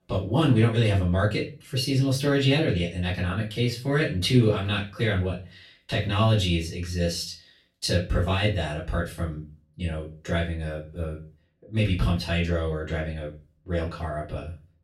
but one, we don't really have a market for seasonal storage yet or the an economic case for it. And two, I'm not clear on what technologies exist to provide that apart from, you know, driving a, a maybe pumped hydro or driving a rail car up a.